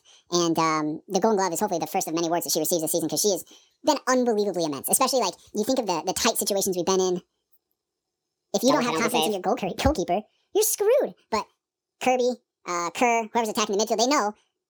and um, the golden glove is hopefully the first of many awards that she receives this season because she has been unbelievably immense especially like you think of the, the tight situations we've been in if you Double don't have confidence save. in your goal cur- goalkeeper you're screwed but kirby uh kerr whoever's attacking the midfield they know